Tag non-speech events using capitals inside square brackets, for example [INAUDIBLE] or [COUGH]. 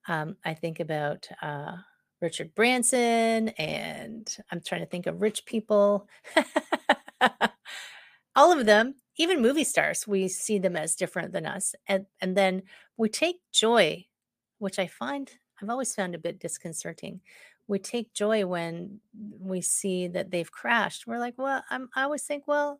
Um, I think about uh, Richard Branson, and I'm trying to think of rich people. [LAUGHS] All of them, even movie stars, we see them as different than us. And, and then we take joy, which I find I've always found a bit disconcerting. We take joy when we see that they've crashed. We're like, well, I'm, I always think, well,